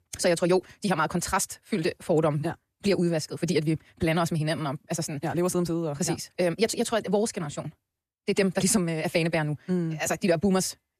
Så jeg tror jo, de har meget kontrastfyldte fordomme. Ja bliver udvasket, fordi at vi blander os med hinanden. Og altså sådan ja, lever side om side. Og Præcis. Ja. Øhm, jeg, t- jeg tror, at vores generation, det er dem, der ligesom øh, er fanebær nu. Mm. Altså, de der boomers,